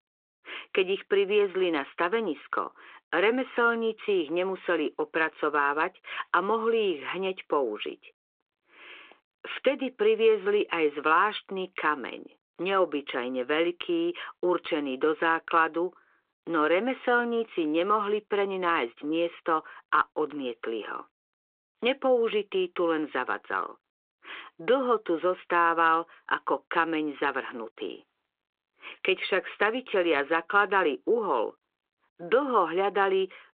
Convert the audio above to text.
Keď ich priviezli na stavenisko, remeselníci ich nemuseli opracovávať a mohli ich hneď použiť. Vtedy priviezli aj zvláštny kameň, neobyčajne veľký, určený do základu, no remeselníci nemohli pre ne nájsť miesto a odmietli ho. Nepoužitý tu len zavadzal. Dlho tu zostával ako kameň zavrhnutý. Keď však stavitelia zakladali uhol, dlho hľadali